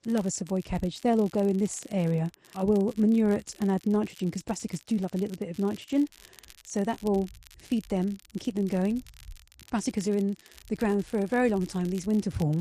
love a Savoy cabbage. They'll all go in this area. I will manure it and add nitrogen because brassicas do love a little bit of nitrogen. So that will feed them and keep them going. Brassicas are in the ground for a very long time, these winter